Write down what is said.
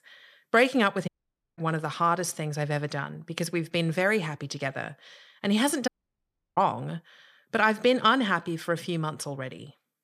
Breaking up with like one of the hardest things I've ever done because we've been very happy together, and he hasn't done wrong, but I've been unhappy for a few months already.